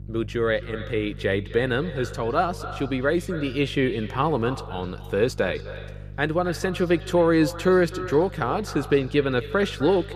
Mildura MP Jade Benham has told us she'll be raising the issue in parliament on Thursday. And one of Central Victoria's tourist drawcards has been given a fresh look